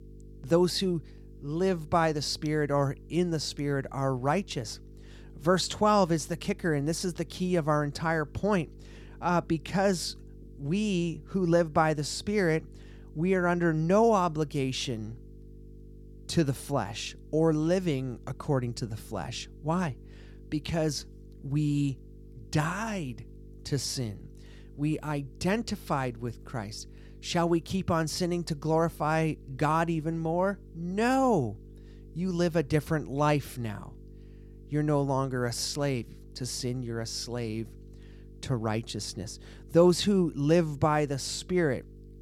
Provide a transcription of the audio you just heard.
Those who live by the Spirit or in the Spirit are righteous. Verse 12 is the kicker, and this is the key of our entire point. Uh, because we who live by the Spirit, we are under no obligation to the flesh or living according to the flesh. Why? Because we died to sin, we identified with Christ. Shall we keep on sinning to glorify God even more? No. You live a different life now. You're no longer a slave to sin. You're a slave to righteousness. Those who live by the Spirit,